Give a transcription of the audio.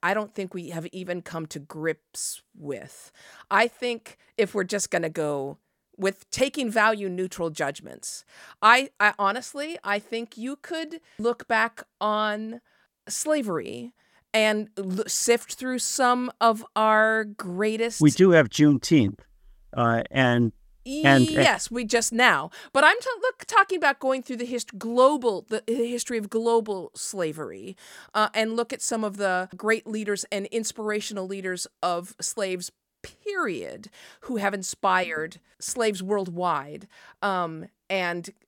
I don't think we have even come to grips with. I think if we're just gonna go. With taking value neutral judgments, I, I honestly, I think you could look back on slavery and l- sift through some of our greatest. We do have Juneteenth, uh, and and e- yes, we just now. But I'm t- look, talking about going through the history, global the, the history of global slavery, uh, and look at some of the great leaders and inspirational leaders of slaves period who have inspired slaves worldwide um, and